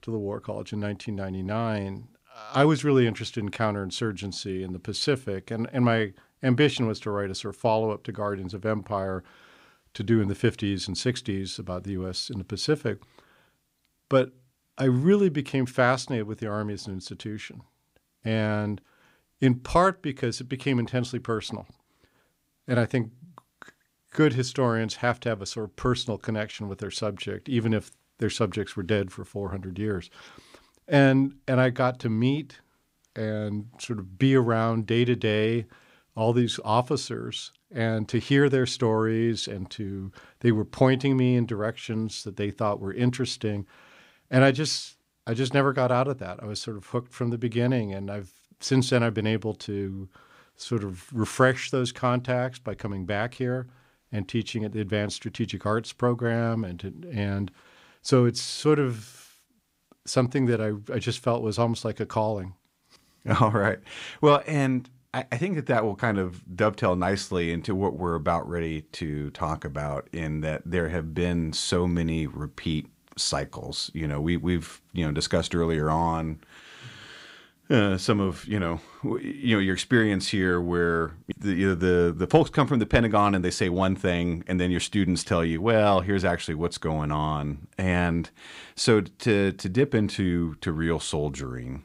to the war college in 1999 I was really interested in counterinsurgency in the Pacific, and, and my ambition was to write a sort of follow up to Guardians of Empire to do in the 50s and 60s about the US in the Pacific. But I really became fascinated with the Army as an institution, and in part because it became intensely personal. And I think good historians have to have a sort of personal connection with their subject, even if their subjects were dead for 400 years and and I got to meet and sort of be around day to day all these officers and to hear their stories and to they were pointing me in directions that they thought were interesting and I just I just never got out of that. I was sort of hooked from the beginning and I've since then I've been able to sort of refresh those contacts by coming back here and teaching at the Advanced Strategic Arts program and and so it's sort of something that I I just felt was almost like a calling all right well and I, I think that that will kind of dovetail nicely into what we're about ready to talk about in that there have been so many repeat cycles you know we we've you know discussed earlier on uh, some of you know, you know, your experience here, where the you know, the the folks come from the Pentagon and they say one thing, and then your students tell you, well, here's actually what's going on. And so to to dip into to real soldiering, uh,